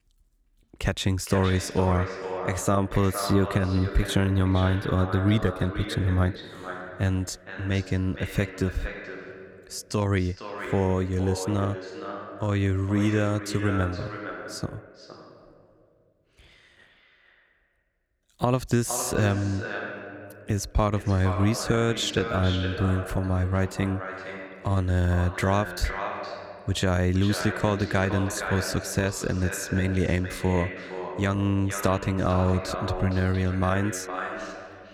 catching stories or examples you can picture in your mind or the reader can picture in their mind and make an effective story for your listener or your reader to remember. So, all of this um, is part of my research that I'm doing for my writing on a draft. Which I loosely call the guidance for success and it's mainly aimed for young starting out entrepreneurial minds